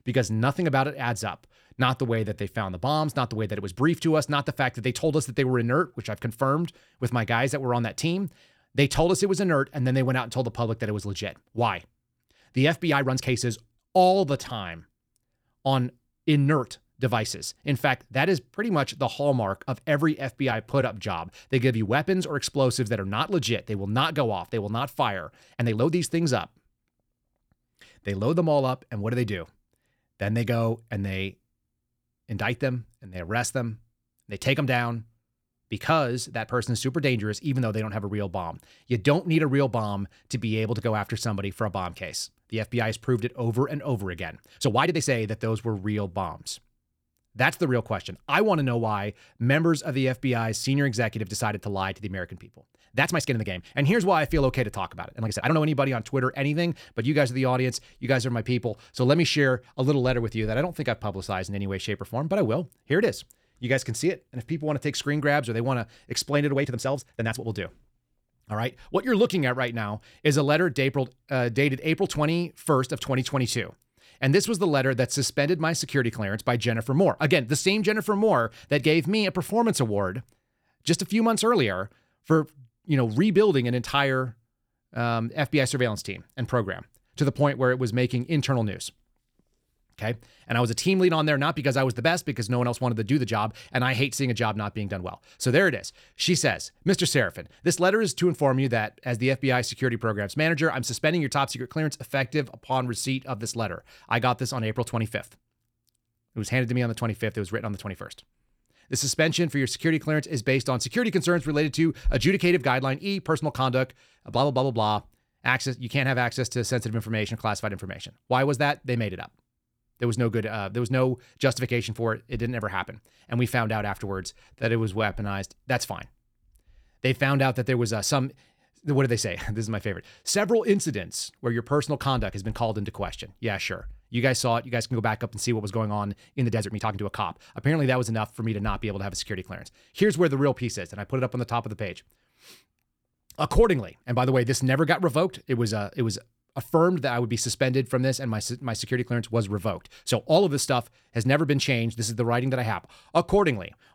because nothing about it adds up. Not the way that they found the bombs, not the way that it was briefed to us, not the fact that they told us that they were inert, which I've confirmed with my guys that were on that team. They told us it was inert, and then they went out and told the public that it was legit. Why? The FBI runs cases all the time on inert. Devices. In fact, that is pretty much the hallmark of every FBI put up job. They give you weapons or explosives that are not legit. They will not go off. They will not fire. And they load these things up. They load them all up. And what do they do? Then they go and they indict them and they arrest them. They take them down because that person is super dangerous, even though they don't have a real bomb. You don't need a real bomb to be able to go after somebody for a bomb case. The FBI has proved it over and over again. So, why did they say that those were real bombs? That's the real question. I want to know why members of the FBI's senior executive decided to lie to the American people. That's my skin in the game. And here's why I feel okay to talk about it. And like I said, I don't know anybody on Twitter, anything, but you guys are the audience. You guys are my people. So, let me share a little letter with you that I don't think I've publicized in any way, shape, or form, but I will. Here it is. You guys can see it. And if people want to take screen grabs or they want to explain it away to themselves, then that's what we'll do all right what you're looking at right now is a letter d- april, uh, dated april 21st of 2022 and this was the letter that suspended my security clearance by jennifer moore again the same jennifer moore that gave me a performance award just a few months earlier for you know rebuilding an entire um, fbi surveillance team and program to the point where it was making internal news Okay. and i was a team lead on there not because i was the best because no one else wanted to do the job and i hate seeing a job not being done well so there it is she says mr seraphin this letter is to inform you that as the fbi security program's manager i'm suspending your top secret clearance effective upon receipt of this letter i got this on april 25th it was handed to me on the 25th it was written on the 21st the suspension for your security clearance is based on security concerns related to adjudicative guideline e personal conduct blah blah blah blah blah access you can't have access to sensitive information classified information why was that they made it up there was no good. Uh, there was no justification for it. It didn't ever happen. And we found out afterwards that it was weaponized. That's fine. They found out that there was uh, some, what did they say? This is my favorite. Several incidents where your personal conduct has been called into question. Yeah, sure. You guys saw it. You guys can go back up and see what was going on in the desert. Me talking to a cop. Apparently that was enough for me to not be able to have a security clearance. Here's where the real piece is. And I put it up on the top of the page. Accordingly, and by the way, this never got revoked. It was a, uh, it was affirmed that I would be suspended from this and my, my security clearance was revoked. So all of this stuff has never been changed. This is the writing that I have. Accordingly,